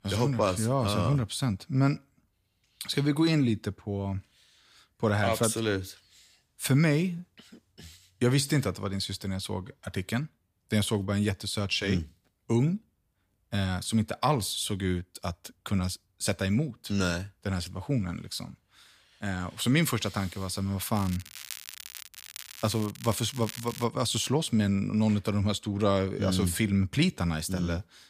hoppas. 100%, ja, alltså, ja. 100%. men Ska vi gå in lite på, på det här? Absolut. För, att, för mig... Jag visste inte att det var din syster när jag såg artikeln. Jag såg bara en jättesöt tjej, mm. ung eh, som inte alls såg ut att kunna sätta emot Nej. den här situationen. Liksom. Så min första tanke var, så här, men vad fan? Alltså, varför var, var, var, alltså slåss med någon av de här stora mm. alltså, filmplitarna istället? Mm.